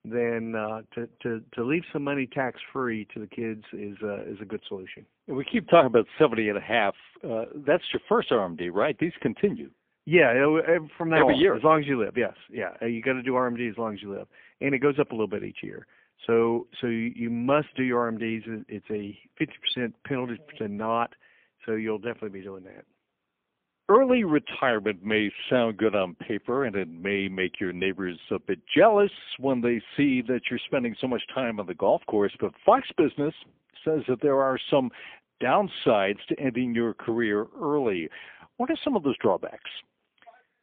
then uh, to, to, to leave some money tax free to the kids is uh, is a good solution we keep talking about 70 and a half. Uh, that's your first RMD, right? These continue. Yeah, from that Every on, year. As long as you live, yes. Yeah, uh, you got to do RMD as long as you live. And it goes up a little bit each year. So, so you, you must do your RMDs. It's a 50% penalty to not. So you'll definitely be doing that. Early retirement may sound good on paper, and it may make your neighbors a bit jealous when they see that you're spending so much time on the golf course. But Fox Business says that there are some – downsides to ending your career early. what are some of those drawbacks?